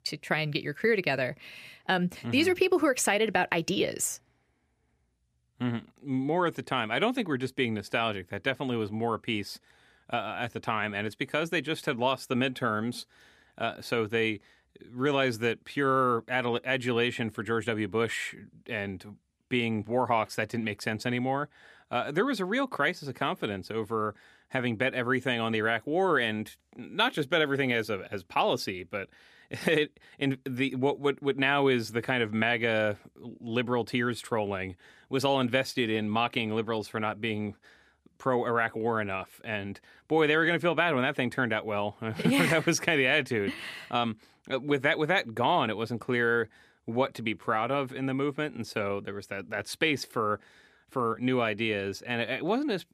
to try and get your career together, um, mm-hmm. these are people who are excited about ideas. Mm-hmm. More at the time, I don't think we're just being nostalgic. That definitely was more a piece uh, at the time, and it's because they just had lost the midterms, uh, so they realized that pure ad- adulation for George W. Bush and. Being war hawks, that didn't make sense anymore. Uh, there was a real crisis of confidence over having bet everything on the Iraq War, and not just bet everything as a as policy, but it, in the what what what now is the kind of MAGA liberal tears trolling was all invested in mocking liberals for not being pro Iraq War enough. And boy, they were going to feel bad when that thing turned out well. Yeah. that was kind of the attitude. Um, with that with that gone, it wasn't clear what to be proud of in the movement. And so there was that, that space for, for new ideas. And it, it wasn't as